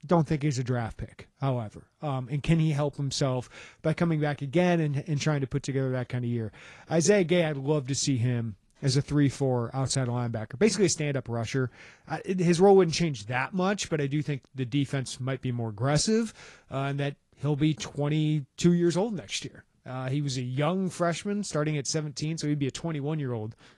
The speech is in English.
Don't think he's a draft pick, however. Um, and can he help himself by coming back again and, and trying to put together that kind of year? Isaiah Gay, I'd love to see him as a 3 4 outside linebacker, basically a stand up rusher. His role wouldn't change that much, but I do think the defense might be more aggressive uh, and that. He'll be 22 years old next year. Uh, he was a young freshman starting at 17, so he'd be a 21 year old